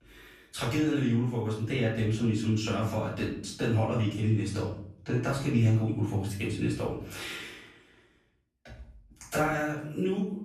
tragedierne ved julefrokosten, det er dem, som ligesom sørger for, at den, den holder vi igen i næste år. Der skal vi have en god julefrokost igen til næste år. Der er nu